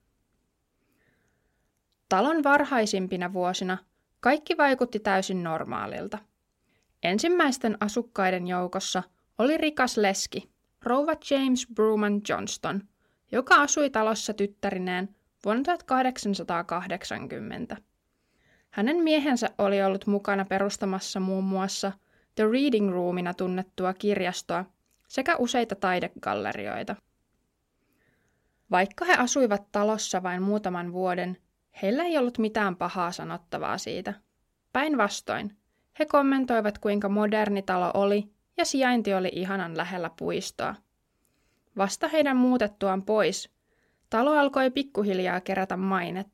Talon varhaisimpina vuosina kaikki vaikutti täysin normaalilta. Ensimmäisten asukkaiden joukossa oli rikas leski, rouva James Bruman Johnston, joka asui talossa tyttärineen vuonna 1880. Hänen miehensä oli ollut mukana perustamassa muun muassa The Reading Roomina tunnettua kirjastoa sekä useita taidegallerioita. Vaikka he asuivat talossa vain muutaman vuoden, Heillä ei ollut mitään pahaa sanottavaa siitä. Päinvastoin, he kommentoivat kuinka moderni talo oli ja sijainti oli ihanan lähellä puistoa. Vasta heidän muutettuaan pois, talo alkoi pikkuhiljaa kerätä